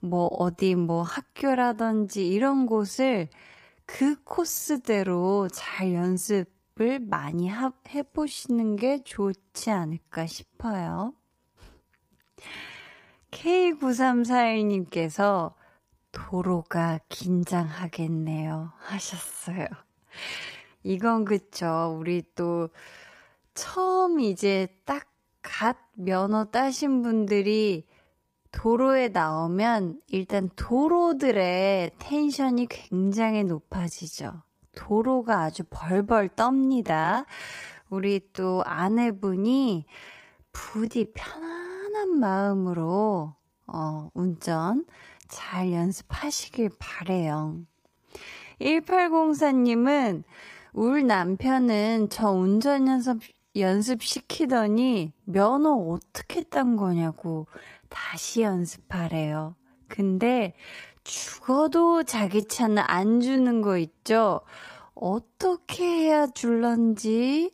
뭐 어디 뭐 학교라든지 이런 곳을 그 코스대로 잘 연습을 많이 하, 해보시는 게 좋지 않을까 싶어요. K9341님께서 도로가 긴장하겠네요 하셨어요. 이건 그쵸. 우리 또 처음 이제 딱갓 면허 따신 분들이 도로에 나오면 일단 도로들의 텐션이 굉장히 높아지죠. 도로가 아주 벌벌 떱니다. 우리 또 아내분이 부디 편안한 마음으로, 어, 운전 잘 연습하시길 바래요1 8 0 4님은 우리 남편은 저 운전 연습, 연습시키더니 면허 어떻게 딴 거냐고 다시 연습하래요. 근데 죽어도 자기 차는 안 주는 거 있죠? 어떻게 해야 줄런지